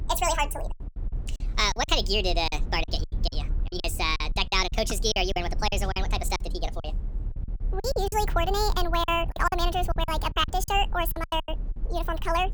it's really hard to leave it. Uh, what kind of gear did uh, Barta get you? Get you? Are you guys uh, decked out in coaches' gear? Are you wearing what the players are wearing? What type of stuff did he get it for you? We usually coordinate and wear like all the managers will wear like a practice shirt or some other uniformed color